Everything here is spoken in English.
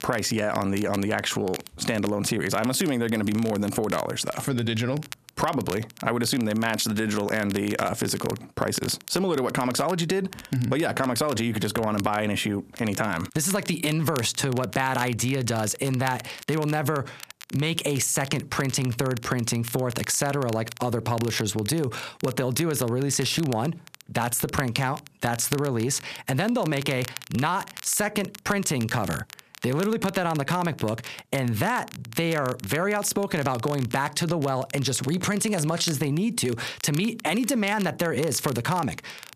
price yet on the on the actual standalone series. I'm assuming they're going to be more than four dollars though. For the digital, probably. I would assume they match the digital and the uh, physical prices, similar to what Comixology did. Mm-hmm. But yeah, Comixology, you could just go on and buy an issue anytime. This is like the inverse to what Bad Idea does, in that they will never make a second printing, third printing, fourth, etc. Like other publishers will do. What they'll do is they'll release issue one. That's the print count. That's the release. And then they'll make a not second printing cover. They literally put that on the comic book, and that they are very outspoken about going back to the well and just reprinting as much as they need to to meet any demand that there is for the comic.